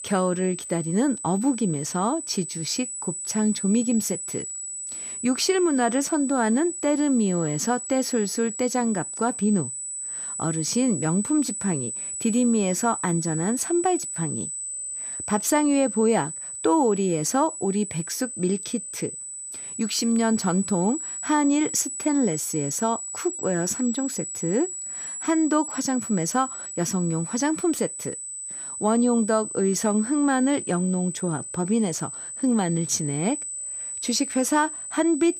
겨울을 기다리는 어부김에서 지주식 곱창 조미김 세트. 육실 문화를 선도하는 때르미오에서 때술술 때장갑과 비누. 어르신 명품 지팡이, 디디미에서 안전한 산발 지팡이. 밥상위의 보약, 또오리에서 오리 백숙 밀키트. 60년 전통 한일 스텐레스에서 쿡웨어 3종 세트. 한독 화장품에서 여성용 화장품 세트. 원용덕 의성 흑마늘 영농조합 법인에서 흑마늘 진액. 주식회사 한빛